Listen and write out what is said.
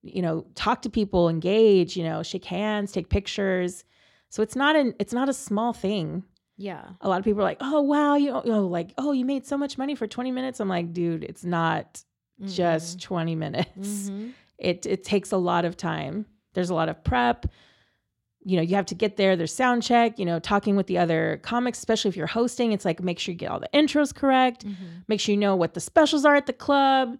you know, talk to people, engage, you know, shake hands, take pictures. So it's not an it's not a small thing. Yeah, a lot of people are like, oh wow, you know, you know like oh you made so much money for twenty minutes. I'm like, dude, it's not mm-hmm. just twenty minutes. Mm-hmm. It it takes a lot of time. There's a lot of prep. You know, you have to get there. There's sound check. You know, talking with the other comics, especially if you're hosting. It's like make sure you get all the intros correct. Mm-hmm. Make sure you know what the specials are at the club.